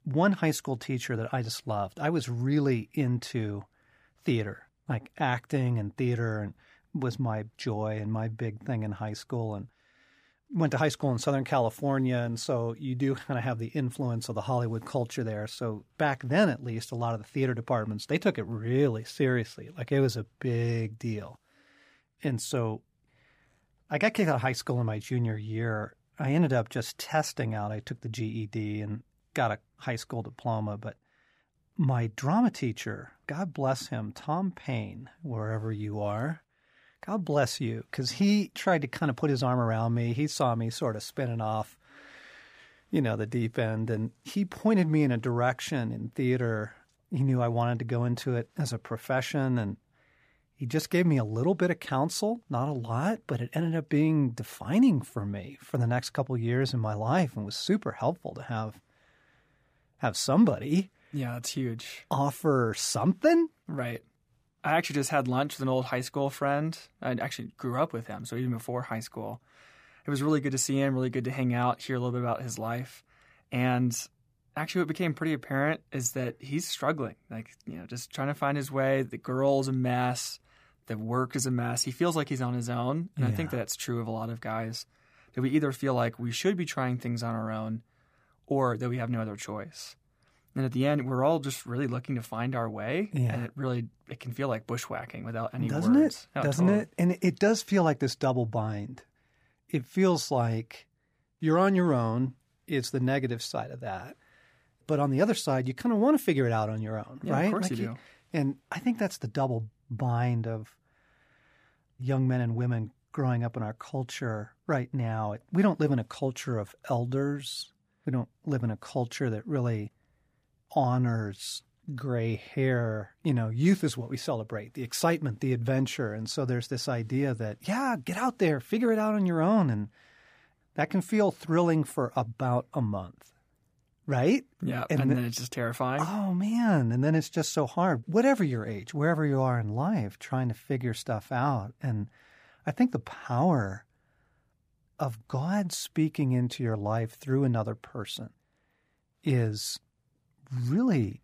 one high school teacher that I just loved. I was really into theater, like acting and theater, and was my joy and my big thing in high school. And went to high school in Southern California, and so you do kind of have the influence of the Hollywood culture there. So back then, at least, a lot of the theater departments they took it really seriously; like it was a big deal. And so. I got kicked out of high school in my junior year. I ended up just testing out. I took the GED and got a high school diploma, but my drama teacher, God bless him, Tom Payne, wherever you are, God bless you, cuz he tried to kind of put his arm around me. He saw me sort of spinning off, you know, the deep end, and he pointed me in a direction in theater. He knew I wanted to go into it as a profession and he just gave me a little bit of counsel, not a lot, but it ended up being defining for me for the next couple of years in my life and was super helpful to have have somebody yeah, it's huge offer something right. I actually just had lunch with an old high school friend I actually grew up with him, so even before high school, it was really good to see him, really good to hang out, hear a little bit about his life and actually what became pretty apparent is that he's struggling like you know just trying to find his way the girl's a mess. The work is a mess. He feels like he's on his own. And yeah. I think that's true of a lot of guys. That we either feel like we should be trying things on our own or that we have no other choice. And at the end, we're all just really looking to find our way. Yeah. And it really – it can feel like bushwhacking without any Doesn't words. It? Doesn't it? And it does feel like this double bind. It feels like you're on your own. It's the negative side of that. But on the other side, you kind of want to figure it out on your own, yeah, right? Of course like you, like you do. And I think that's the double bind bind of young men and women growing up in our culture right now we don't live in a culture of elders we don't live in a culture that really honors gray hair you know youth is what we celebrate the excitement the adventure and so there's this idea that yeah get out there figure it out on your own and that can feel thrilling for about a month Right, yeah, and, and then, then it's just terrifying, oh man, and then it's just so hard, whatever your age, wherever you are in life, trying to figure stuff out, and I think the power of God speaking into your life through another person is really